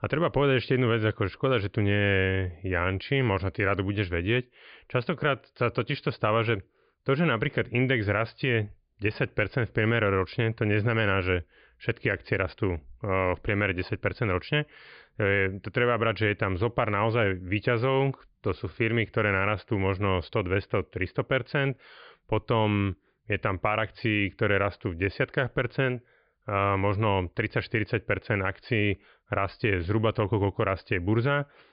A treba povedať ešte jednu vec, ako škoda, že tu nie je Janči, možno ty rado budeš vedieť. Častokrát sa totiž to stáva, že to, že napríklad index rastie 10% v priemere ročne, to neznamená, že všetky akcie rastú v priemere 10% ročne. To treba brať, že je tam zo pár naozaj výťazov, to sú firmy, ktoré narastú možno 100, 200, 300%, potom je tam pár akcií, ktoré rastú v desiatkách percent, možno 30-40% akcií rastie zhruba toľko, koľko rastie burza.